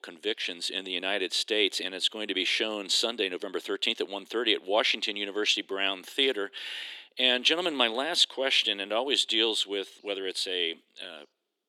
convictions in the United States, and it's going to be shown Sunday, November thirteenth at one thirty at Washington University Brown Theater. And gentlemen, my last question and always deals with whether it's a uh,